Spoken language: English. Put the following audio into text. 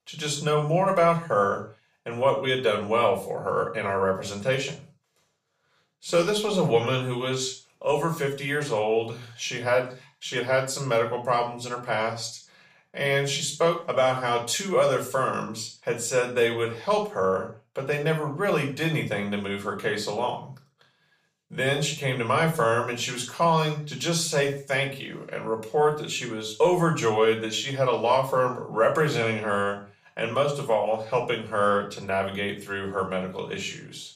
to just know more about her and what we had done well for her in our representation. So, this was a woman who was over 50 years old. She had she had had some medical problems in her past, and she spoke about how two other firms had said they would help her, but they never really did anything to move her case along. Then she came to my firm and she was calling to just say thank you and report that she was overjoyed that she had a law firm representing her and, most of all, helping her to navigate through her medical issues.